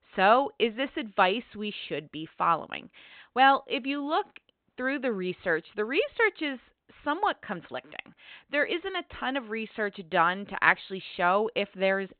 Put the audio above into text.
So, is this advice we should be following? Well, if you look through the research, the research is Somewhat conflicting. There isn't a ton of research done to actually show if there's